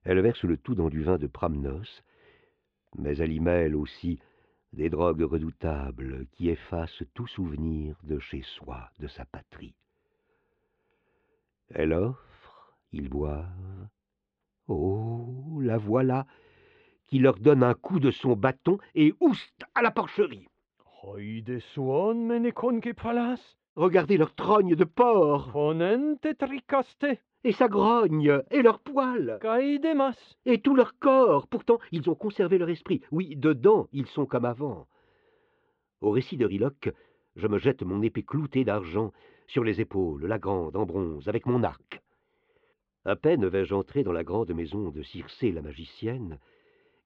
Elle verse le tout dans du vin de Pramnos, mais elle y mêle aussi des drogues redoutables qui effacent tout souvenir de chez soi, de sa patrie. Elle offre, ils boivent. Oh, la voilà qui leur donne un coup de son bâton et ouste à la porcherie Regardez leur trogne de porc et sa grogne, et leurs poils, et tout leur corps, pourtant ils ont conservé leur esprit, oui, dedans ils sont comme avant. Au récit de Rilock, je me jette mon épée cloutée d'argent sur les épaules, la grande en bronze, avec mon arc. À peine vais-je entrer dans la grande maison de Circe, la magicienne,